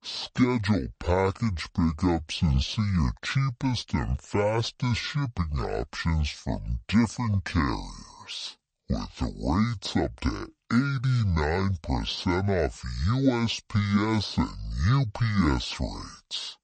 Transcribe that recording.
Schedule package pickups and see your cheapest and fastest shipping options from different carriers. With rates up to 89% off USPS and UPS rates.